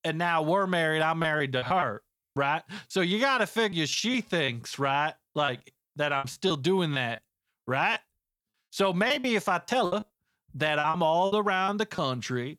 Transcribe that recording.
and now we're married i'm married to her right so you gotta figure she thinks right like that, I'm still doing that, right? So maybe if I tell her that I'm all around the country